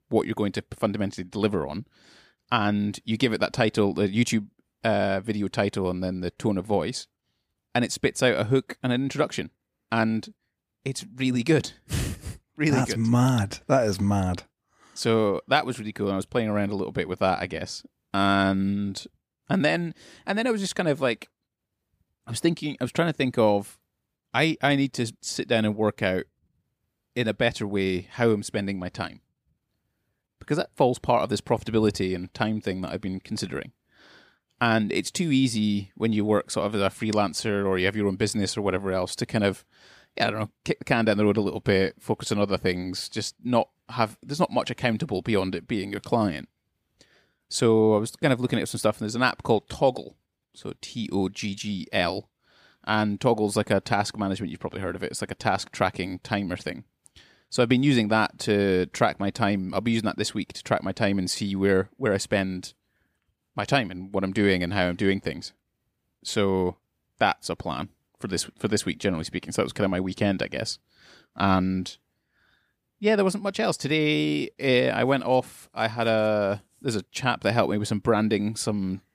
what you're going to fundamentally deliver on. And you give it that title, the YouTube uh video title and then the tone of voice. And it spits out a hook and an introduction and it's really good. Really That's good. That's mad. That is mad. So that was really cool. I was playing around a little bit with that, I guess. And and then and then I was just kind of like I was thinking, I was trying to think of, I, I need to sit down and work out in a better way how I'm spending my time. Because that falls part of this profitability and time thing that I've been considering. And it's too easy when you work sort of as a freelancer or you have your own business or whatever else to kind of, I don't know, kick the can down the road a little bit, focus on other things, just not have, there's not much accountable beyond it being your client. So I was kind of looking at some stuff, and there's an app called Toggle. So T O G G L, and toggles like a task management. You've probably heard of it. It's like a task tracking timer thing. So I've been using that to track my time. I'll be using that this week to track my time and see where, where I spend my time and what I'm doing and how I'm doing things. So that's a plan for this for this week. Generally speaking, so that was kind of my weekend, I guess. And yeah, there wasn't much else today. Eh, I went off. I had a there's a chap that helped me with some branding some.